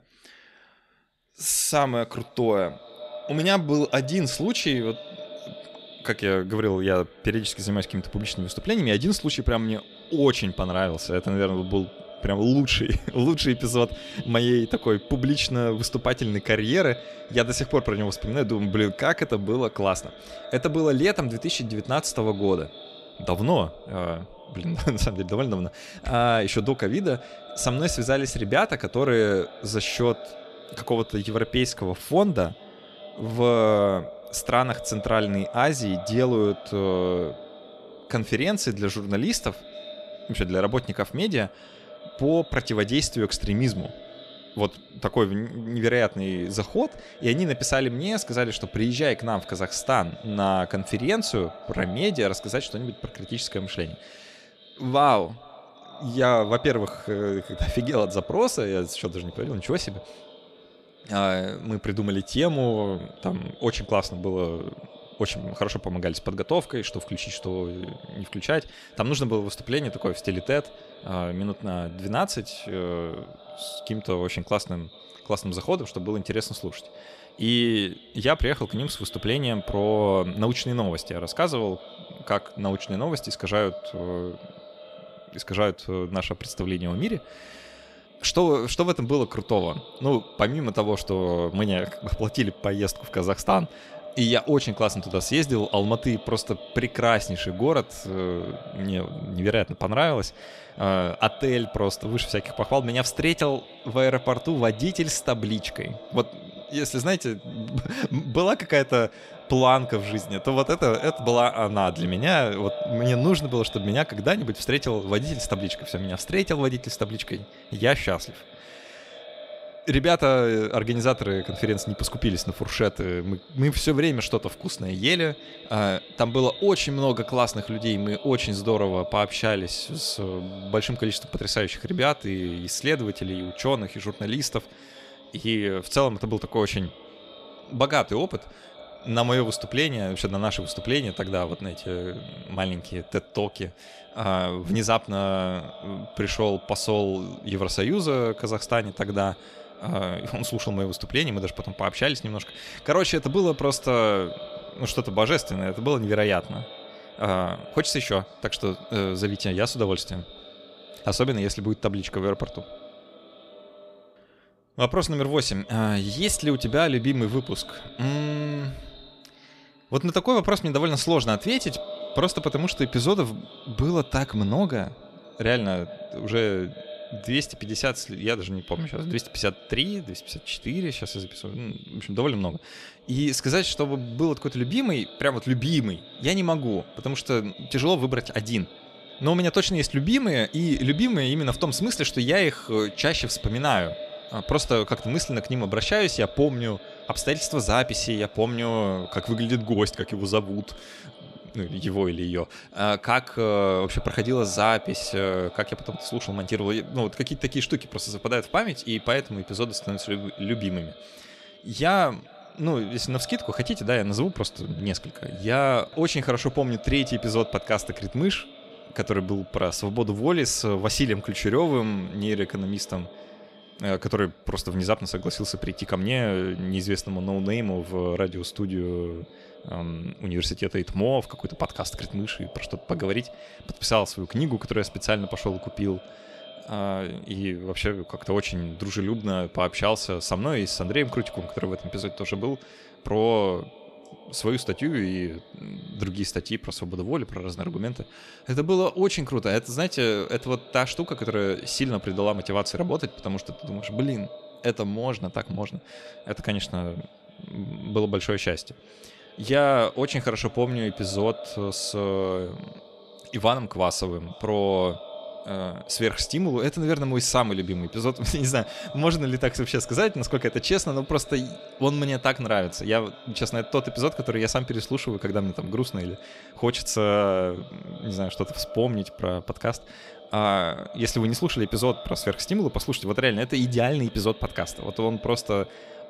Самое крутое. У меня был один случай, вот, как я говорил, я периодически занимаюсь какими-то публичными выступлениями. Один случай прям мне очень понравился. Это, наверное, был прям лучший, лучший эпизод моей такой публично выступательной карьеры. Я до сих пор про него вспоминаю, думаю, блин, как это было классно. Это было летом 2019 года. Давно, блин, на самом деле довольно давно, еще до ковида, со мной связались ребята, которые за счет какого-то европейского фонда в странах Центральной Азии делают конференции для журналистов, вообще для работников медиа, по противодействию экстремизму. Вот такой невероятный заход. И они написали мне, сказали, что приезжай к нам в Казахстан на конференцию про медиа, рассказать что-нибудь про критическое мышление. Вау! Я, во-первых, офигел от запроса, я еще даже не поверил, ничего себе. Мы придумали тему, там очень классно было очень хорошо помогали с подготовкой, что включить, что не включать. Там нужно было выступление такое в стиле TED, минут на 12 с каким-то очень классным, классным заходом, чтобы было интересно слушать. И я приехал к ним с выступлением про научные новости. Я рассказывал, как научные новости искажают, искажают наше представление о мире. Что, что в этом было крутого? Ну, помимо того, что мне оплатили поездку в Казахстан, и я очень классно туда съездил. Алматы просто прекраснейший город. Мне невероятно понравилось. Отель просто выше всяких похвал. Меня встретил в аэропорту водитель с табличкой. Вот если, знаете, была какая-то планка в жизни, то вот это, это была она для меня. Вот мне нужно было, чтобы меня когда-нибудь встретил водитель с табличкой. Все, меня встретил водитель с табличкой. Я счастлив. Ребята, организаторы конференции, не поскупились на фуршеты. Мы, мы все время что-то вкусное ели. Там было очень много классных людей. Мы очень здорово пообщались с большим количеством потрясающих ребят. И исследователей, и ученых, и журналистов. И в целом это был такой очень богатый опыт. На мое выступление, вообще на наше выступление тогда, вот на эти маленькие TED-токи, внезапно пришел посол Евросоюза в Казахстане тогда, Uh, он слушал мои выступления, мы даже потом пообщались немножко. Короче, это было просто ну, что-то божественное, это было невероятно. Uh, хочется еще, так что uh, зовите я с удовольствием. Особенно, если будет табличка в аэропорту. Вопрос номер восемь. Uh, есть ли у тебя любимый выпуск? М-м-м. Вот на такой вопрос мне довольно сложно ответить, просто потому что эпизодов было так много, реально уже. 250, я даже не помню сейчас, 253, 254, сейчас я записываю, в общем, довольно много. И сказать, чтобы был какой-то любимый, прям вот любимый, я не могу, потому что тяжело выбрать один. Но у меня точно есть любимые, и любимые именно в том смысле, что я их чаще вспоминаю. Просто как-то мысленно к ним обращаюсь, я помню обстоятельства записи, я помню, как выглядит гость, как его зовут, его или ее, как вообще проходила запись, как я потом слушал, монтировал. Ну вот, какие-то такие штуки просто западают в память, и поэтому эпизоды становятся любимыми. Я, ну, если на вскидку хотите, да, я назову просто несколько. Я очень хорошо помню третий эпизод подкаста Критмыш, который был про свободу воли с Василием Ключеревым, нейроэкономистом. Который просто внезапно согласился прийти ко мне неизвестному ноунейму в радиостудию эм, университета ИТМО в какой-то подкаст Крыт мыши про что-то поговорить. Подписал свою книгу, которую я специально пошел и купил. Э, и вообще как-то очень дружелюбно пообщался со мной и с Андреем Крутиком, который в этом эпизоде тоже был, про свою статью и другие статьи про свободу воли, про разные аргументы. Это было очень круто. Это, знаете, это вот та штука, которая сильно придала мотивации работать, потому что ты думаешь, блин, это можно, так можно. Это, конечно, было большое счастье. Я очень хорошо помню эпизод с Иваном Квасовым про сверхстимулу. Это, наверное, мой самый любимый эпизод. Я не знаю, можно ли так вообще сказать, насколько это честно, но просто он мне так нравится. Я, честно, это тот эпизод, который я сам переслушиваю, когда мне там грустно или хочется, не знаю, что-то вспомнить про подкаст. А если вы не слушали эпизод про сверхстимулу, послушайте. Вот реально, это идеальный эпизод подкаста. Вот он просто